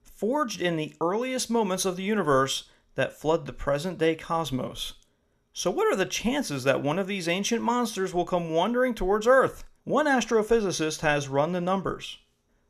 forged in the earliest moments of the universe that flood the present-day cosmos so what are the chances that one of these ancient monsters will come wandering towards earth one astrophysicist has run the numbers